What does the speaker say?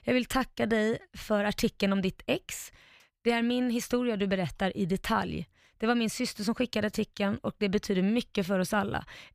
Jag vill tacka dig för artikeln om ditt ex. Det är min historia du berättar i detalj. Det var min syster som skickade artikeln och det betyder mycket för oss alla.